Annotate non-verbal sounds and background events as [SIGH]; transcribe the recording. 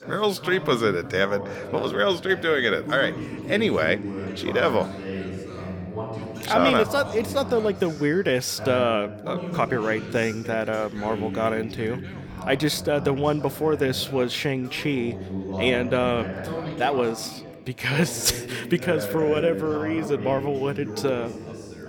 Meryl Streep was in it. Damn it! What was Meryl Streep doing in it? All right. Anyway, She Devil. Sana. I mean it's not it's not the like the weirdest uh, uh copyright thing that uh Marvel got into. I just uh the one before this was Shang Chi, and uh that was because [LAUGHS] because for whatever reason Marvel wanted to